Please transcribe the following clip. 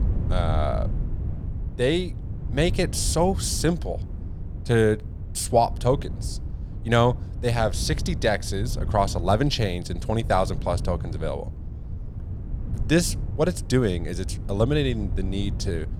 Uh, they make it so simple to swap tokens you know they have 60 dexes across 11 chains and 20,000 plus tokens available this what it's doing is it's eliminating the need to